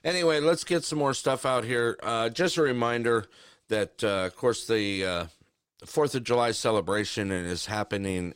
anyway let's get some more stuff out here uh just a reminder that uh of course the uh fourth of july celebration is happening